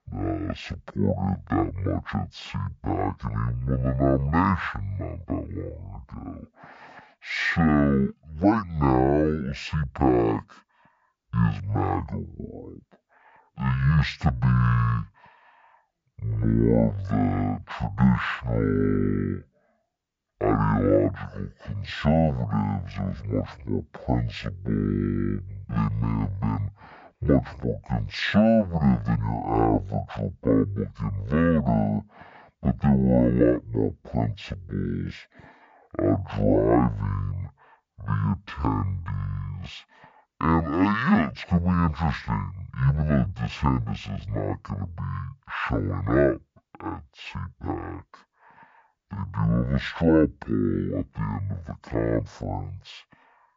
uh, supported that much at CPAC, and he won the nomination not that long ago. So right now, CPAC is MAGA world. It used to be more of the traditional. Ideological conservatives. There was much more principle. They may have been much more conservative than your average Republican voter, but there were a lot more principles uh, driving the attendees. And uh, you know, it's going to be interesting. Even though DeSantis is not going to be showing up at CPAC, they do have a straw poll at the end of the conference.